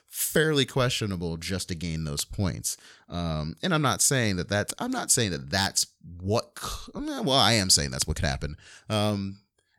fairly questionable just to gain those points. Um, and I'm not saying that that's. I'm not saying that that's what. Well, I am saying that's what could happen. Um,